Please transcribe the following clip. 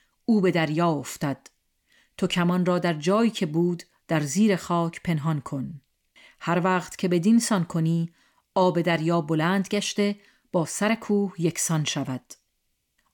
او به دریا افتد تو کمان را در جایی که بود در زیر خاک پنهان کن هر وقت که به سان کنی آب دریا بلند گشته با سر کوه یکسان شود